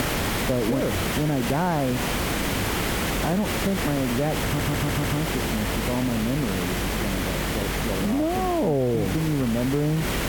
But sure. when, when I die, I don't think my exact consciousness with all my memories is going to like go float no. off and, and continue remembering.